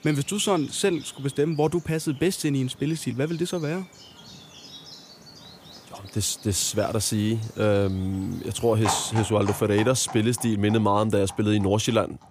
Men hvis du sådan selv skulle bestemme, hvor du passede bedst ind i en spillestil, hvad ville det så være? Jo, det, det er svært at sige. Um, jeg tror, at Hes, Hesualdo Ferreira's spillestil mindede meget om, da jeg spillede i Nordsjælland.